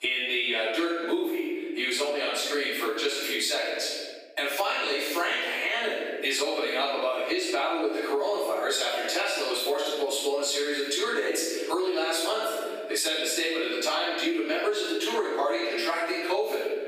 in the uh, Dirt movie. He was only on screen for just a few seconds. And finally, Frank Hannon is opening up about his battle with the coronavirus after Tesla was forced to postpone a series of tour dates early last month. They said in a statement at the time due to members of the touring party contracting COVID